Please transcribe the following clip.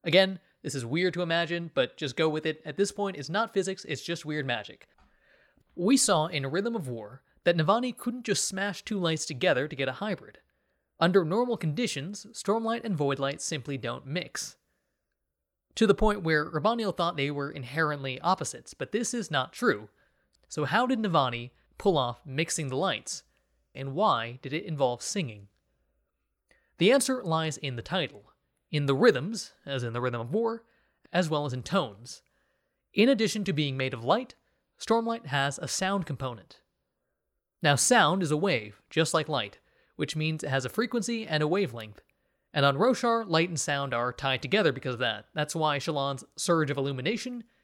Again, this is weird to imagine, but just go with it. At this point, it's not physics; it's just weird magic. We saw in Rhythm of War that Navani couldn't just smash two lights together to get a hybrid. Under normal conditions, stormlight and voidlight simply don't mix. To the point where Rabaniel thought they were inherently opposites, but this is not true. So how did Navani pull off mixing the lights? And why did it involve singing? The answer lies in the title, in the rhythms, as in the rhythm of war, as well as in tones. In addition to being made of light, Stormlight has a sound component. Now, sound is a wave, just like light, which means it has a frequency and a wavelength, and on Roshar, light and sound are tied together because of that. That's why Shallan's Surge of Illumination